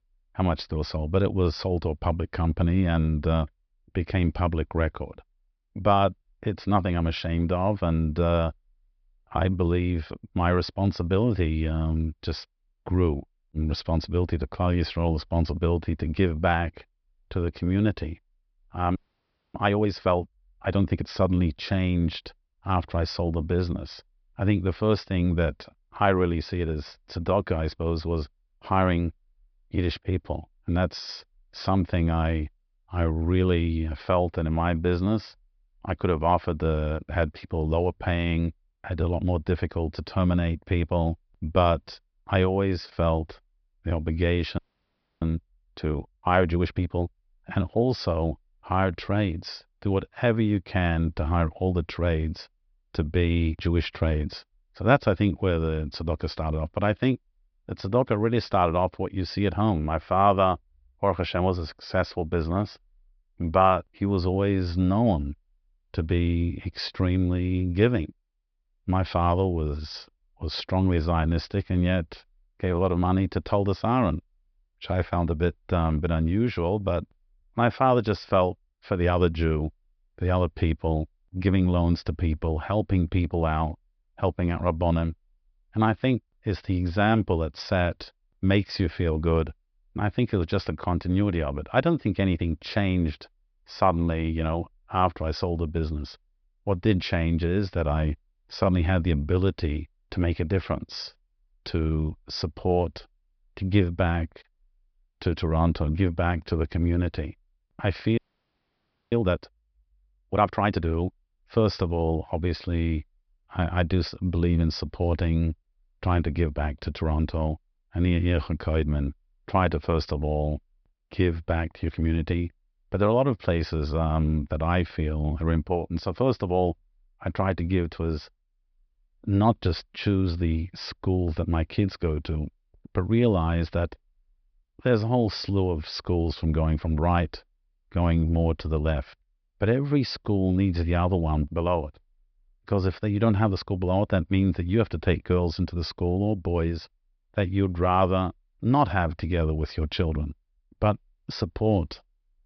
how much they were sold, but it was sold to a public company and uh, became public record. But it's nothing I'm ashamed of. And uh, I believe my responsibility um, just grew in responsibility to colleagues, Roll, responsibility to give back to the community. Um, I always felt I don't think it suddenly changed after I sold the business. I think the first thing that I really see it as it's a dog, I suppose, was hiring. Yiddish people. And that's something I I really felt that in my business I could have offered the had people lower paying, had a lot more difficult to terminate people. But I always felt the obligation to hire Jewish people and also hire trades. Do whatever you can to hire all the trades to be Jewish trades. So that's I think where the Sadoka started off. But I think the really started off what you see at home my father was a successful business but he was always known to be extremely giving my father was was strongly zionistic and yet gave a lot of money to tulsan which i found a bit, um, bit unusual but my father just felt for the other jew the other people giving loans to people helping people out helping out rabbonim and i think is the example that set makes you feel good, and I think it was just a continuity of it. I don't think anything changed suddenly. You know, after I sold the business, what did change is that I suddenly had the ability to make a difference, to support, to give back to Toronto, give back to the community. I feel that what I've tried to do, first of all, obviously, I, I do believe in supporting. Trying to give back to Toronto and Ehecha Koidman try to first of all give back to your community. But there are a lot of places um, that I feel are important. So, first of all, I tried to give to us not just choose the schools that my kids go to, but realize that there's a whole slew of schools from going from right, going more to the left. But every school needs the other one below it because if they, you don't have the school below it, that means that you have to take girls into the school or boys that you'd rather not have together with your children. but support